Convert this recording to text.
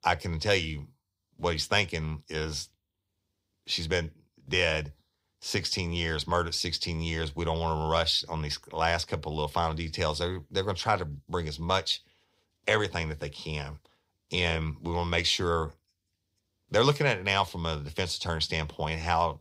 I can tell you what he's thinking is, she's been dead. 16 years, murdered 16 years. We don't want to rush on these last couple of little final details. They're, they're going to try to bring as much everything that they can. And we want to make sure they're looking at it now from a defense attorney standpoint. How